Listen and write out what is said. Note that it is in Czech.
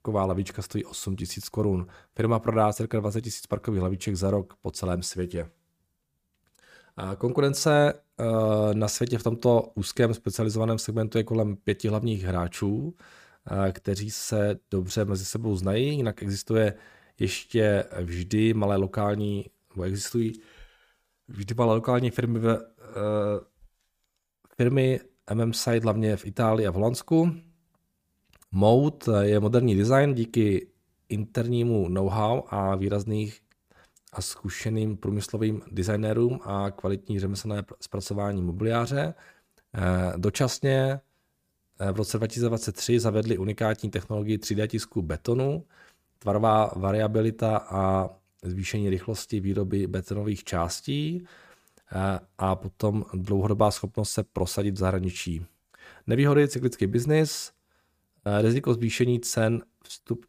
lavička, stojí 8 000 korun. Firma prodá cirka 20 000 parkových laviček za rok po celém světě. Konkurence na světě v tomto úzkém specializovaném segmentu je kolem pěti hlavních hráčů, kteří se dobře mezi sebou znají, jinak existuje ještě vždy malé lokální, bo existují vždy lokální firmy, v, eh, firmy MM Site, hlavně v Itálii a v Holandsku. Mode je moderní design díky internímu know-how a výrazných a zkušeným průmyslovým designérům a kvalitní řemeslné zpracování mobiliáře. Dočasně v roce 2023 zavedli unikátní technologii 3D tisku betonu, tvarová variabilita a zvýšení rychlosti výroby betonových částí a potom dlouhodobá schopnost se prosadit v zahraničí. Nevýhody je cyklický biznis, riziko zvýšení cen